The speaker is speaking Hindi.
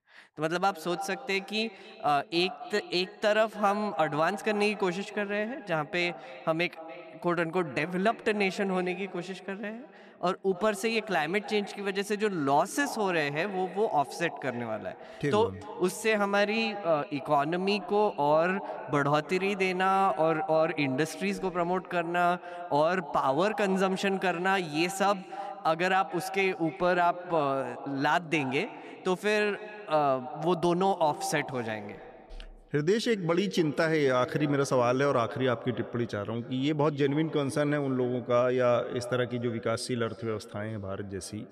तो मतलब आप सोच सकते हैं कि uh, एक एक तरफ हम एडवांस करने की कोशिश कर रहे हैं जहाँ पे हम एक कोट को डेवलप्ड नेशन होने की कोशिश कर रहे हैं और ऊपर से ये क्लाइमेट चेंज की वजह से जो लॉसेस हो रहे हैं वो वो ऑफसेट करने वाला है तो उससे हमारी इकोनॉमी को और बढ़ोतरी देना और और इंडस्ट्रीज़ को प्रमोट करना और पावर कंज़म्पशन करना ये सब अगर आप उसके ऊपर आप आ, लाद देंगे तो फिर आ, वो दोनों ऑफसेट हो जाएंगे हृदेश एक बड़ी चिंता है आखिरी मेरा सवाल है और आखिरी आपकी टिप्पणी चाह रहा हूँ कि ये बहुत जेन्यून कंसर्न है उन लोगों का या इस तरह की जो विकासशील अर्थव्यवस्थाएँ हैं भारत जैसी